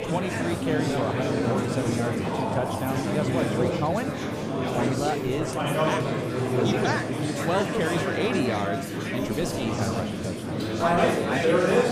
23 carries for 147 yards and two touchdowns. But guess what? Tariq Cohen. The formula is back because He's he was back. 12 carries for 80 yards. And Trubisky had a rushing touchdown as well. I forgot to mention.